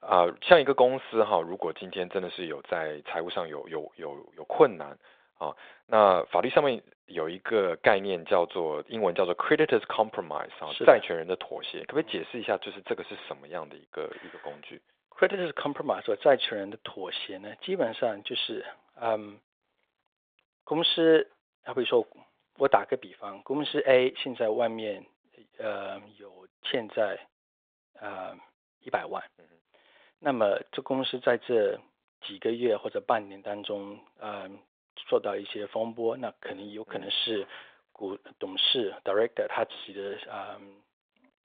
、呃，像一个公司哈、哦，如果今天真的是有在财务上有有有有困难啊、哦，那法律上面有一个概念叫做英文叫做 creditors compromise 啊、哦，债权人的妥协，可不可以解释一下，就是这个是什么样的一个、嗯、一个工具？creditors compromise，债权人的妥协呢，基本上就是，嗯，公司，比如说我打个比方，公司 A 现在外面呃有欠债，呃。一百万，嗯、mm-hmm. 那么这公司在这几个月或者半年当中，嗯，受到一些风波，那可能有可能是股董事、mm-hmm. director 他自己的嗯